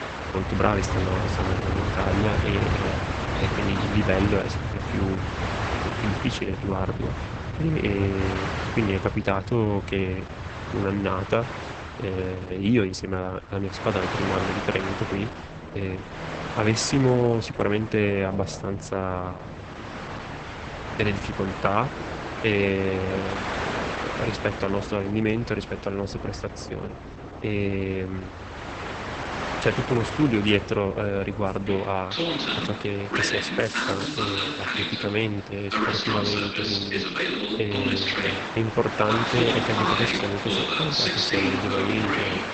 eh, molto bravi. Stanno, a, stanno arrivando in Italia, e eh, eh, quindi il livello è sempre più, più, più difficile, e più arduo. E, e quindi è capitato che un'annata eh, io insieme alla, alla mia squadra, il primo anno di Trento qui, eh, avessimo sicuramente abbastanza mh, delle difficoltà eh, rispetto al nostro rendimento rispetto alle nostre prestazioni. E, mh, c'è tutto uno studio dietro eh, riguardo a, a ciò che, che si aspetta eh, atleticamente e sportivamente. Quindi è importante e credo che questo sia molto sottovalutato sia nelle giovanili che